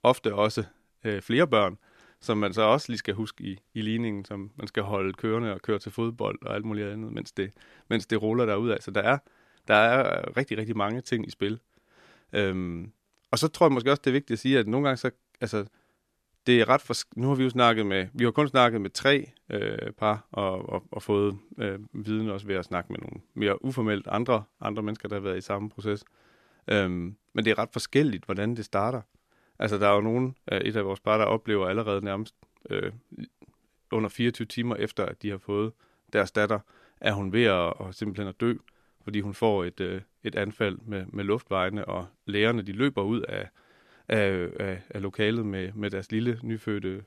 ofte også øh, flere børn, som man så også lige skal huske i, i, ligningen, som man skal holde kørende og køre til fodbold og alt muligt andet, mens det, mens det ruller derud. Så der, er, der er rigtig, rigtig mange ting i spil. Øhm, og så tror jeg måske også, det er vigtigt at sige, at nogle gange så, altså, det er ret for nu har vi jo snakket med vi har kun snakket med tre øh, par og, og, og fået øh, viden også ved at snakke med nogle mere uformelt andre andre mennesker der har været i samme proces. Øh, men det er ret forskelligt hvordan det starter. Altså der er jo nogen, et af vores par der oplever allerede nærmest øh, under 24 timer efter at de har fået deres datter, at hun ved at, at simpelthen at dø, fordi hun får et øh, et anfald med med luftvejene og lægerne de løber ud af af, af, af lokalet med, med deres lille nyfødte